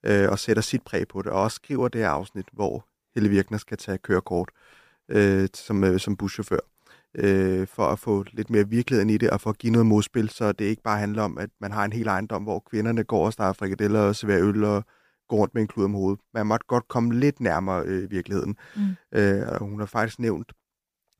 øh, og sætter sit præg på det, og også skriver det afsnit, hvor hele Virkner skal tage kørekort øh, som, øh, som buschauffør. Øh, for at få lidt mere virkeligheden i det og for at give noget modspil. Så det ikke bare handler om, at man har en hel ejendom, hvor kvinderne går og starter frikadeller og serverer øl og går rundt med en klud om hovedet. Man måtte godt komme lidt nærmere øh, virkeligheden. Mm. Øh, og hun har faktisk nævnt,